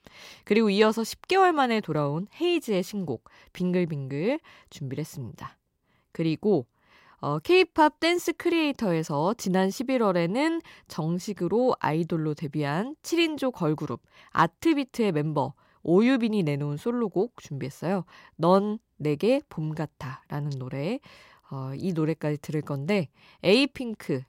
그리고 이어서 10개월 만에 돌아온 헤이즈의 신곡 빙글빙글 준비를 했습니다. 그리고 어, k p o 댄스 크리에이터에서 지난 11월에는 정식으로 아이돌로 데뷔한 7인조 걸그룹, 아트비트의 멤버, 오유빈이 내놓은 솔로곡 준비했어요. 넌 내게 봄같아 라는 노래. 어, 이 노래까지 들을 건데, 에이핑크,